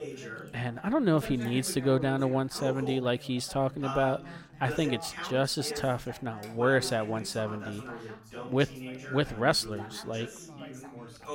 And I don't know if he needs to go down to 170 like he's talking about. I think it's just as tough, if not worse, at 170 with with wrestlers like